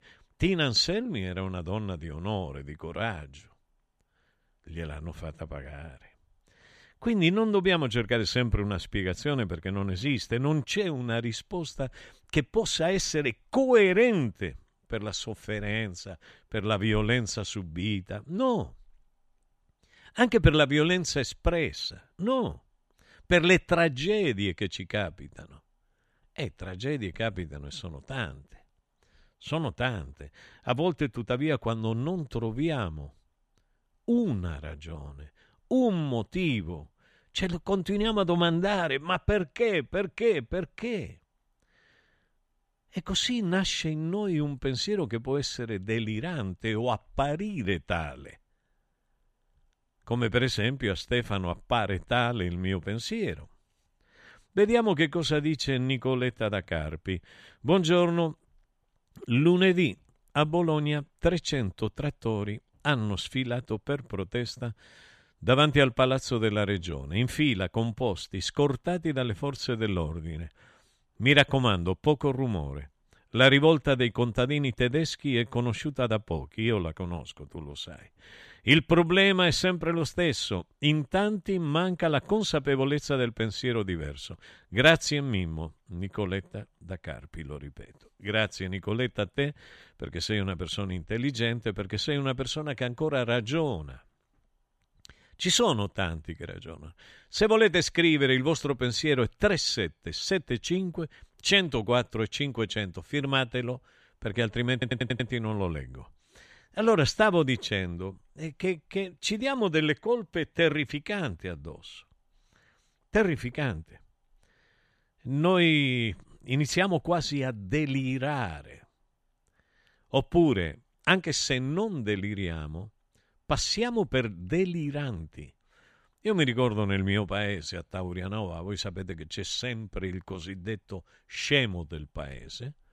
Tina Anselmi era una donna di onore, di coraggio, gliel'hanno fatta pagare. Quindi non dobbiamo cercare sempre una spiegazione perché non esiste, non c'è una risposta che possa essere coerente per la sofferenza, per la violenza subita. No, anche per la violenza espressa. No per le tragedie che ci capitano. E tragedie capitano e sono tante. Sono tante. A volte tuttavia quando non troviamo una ragione, un motivo, ce lo continuiamo a domandare, ma perché, perché, perché? E così nasce in noi un pensiero che può essere delirante o apparire tale. Come per esempio a Stefano appare tale il mio pensiero. Vediamo che cosa dice Nicoletta da Carpi. Buongiorno. Lunedì, a Bologna, 300 trattori hanno sfilato per protesta davanti al Palazzo della Regione, in fila, composti, scortati dalle forze dell'ordine. Mi raccomando, poco rumore. La rivolta dei contadini tedeschi è conosciuta da pochi. Io la conosco, tu lo sai. Il problema è sempre lo stesso. In tanti manca la consapevolezza del pensiero diverso. Grazie Mimmo, Nicoletta da Carpi, lo ripeto. Grazie Nicoletta a te, perché sei una persona intelligente, perché sei una persona che ancora ragiona. Ci sono tanti che ragionano. Se volete scrivere, il vostro pensiero è 3775 104 e 500, firmatelo perché altrimenti non lo leggo. Allora stavo dicendo che, che ci diamo delle colpe terrificanti addosso, terrificanti. Noi iniziamo quasi a delirare. Oppure, anche se non deliriamo, passiamo per deliranti. Io mi ricordo nel mio paese, a Taurianova, voi sapete che c'è sempre il cosiddetto scemo del paese,